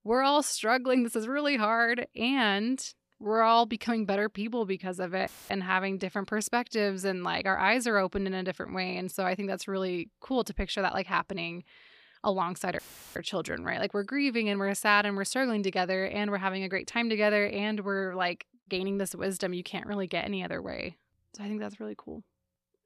we're all struggling this is really hard and we're all becoming better people because of it and having different perspectives and like our eyes are opened in a different way and so i think that's really cool to picture that like happening alongside our children right like we're grieving and we're sad and we're struggling together and we're having a great time together and we're like gaining this wisdom you can't really get any other way so i think that's really cool